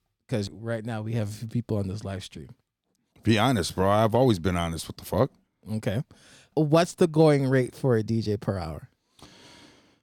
because right now we have people on this live stream be honest bro i've always been honest with the fuck okay what's the going rate for a dj per hour